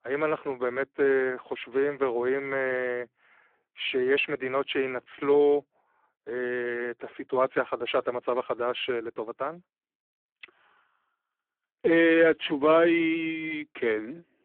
האם אנחנו באמת חושבים ורואים שיש מדינות שינצלו uh, את הסיטואציה החדשה, את המצב החדש uh, לטובתן? Uh, התשובה היא כן.